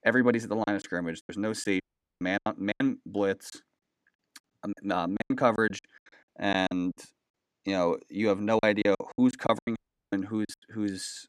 everybody's at the line of scrimmage there's no safety man-on-man man blitz uh, man coverage and you know you have no idea who's covering and who's who's